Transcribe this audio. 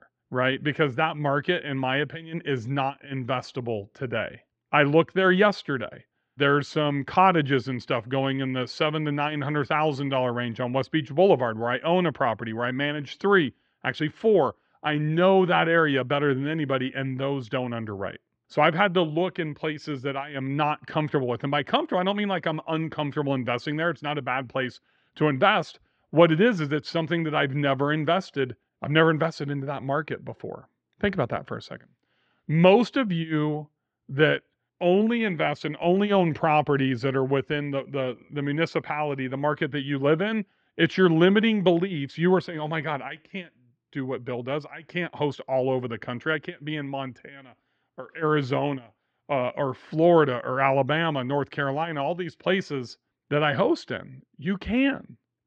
right? Because that market, in my opinion, is not investable today. I looked there yesterday. There's some cottages and stuff going in the seven to nine hundred thousand dollar range on West Beach Boulevard, where I own a property, where I manage three, actually four. I know that area better than anybody, and those don't underwrite. So I've had to look in places that I am not comfortable with. And by comfortable, I don't mean like I'm uncomfortable investing there. It's not a bad place. To invest, what it is, is it's something that I've never invested. I've never invested into that market before. Think about that for a second. Most of you that only invest and only own properties that are within the the, the municipality, the market that you live in, it's your limiting beliefs. You are saying, "Oh my God, I can't do what Bill does. I can't host all over the country. I can't be in Montana or Arizona uh, or Florida or Alabama, North Carolina. All these places." That I host in, you can.